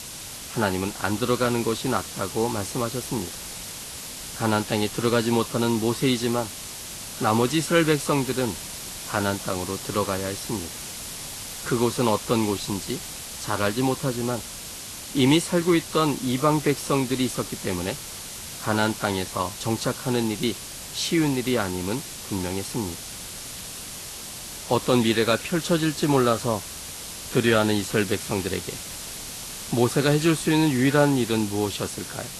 하나님은 안 들어가는 것이 낫다고 말씀하셨습니다. 가난 땅에 들어가지 못하는 모세이지만 나머지 이스라엘 백성들은 가난 땅으로 들어가야 했습니다. 그곳은 어떤 곳인지 잘 알지 못하지만 이미 살고 있던 이방 백성들이 있었기 때문에 가난 땅에서 정착하는 일이 쉬운 일이 아님은 분명했습니다. 어떤 미래가 펼쳐질지 몰라서 두려워하는 이스라엘 백성들에게 모세가 해줄 수 있는 유일한 일은 무엇이었을까요?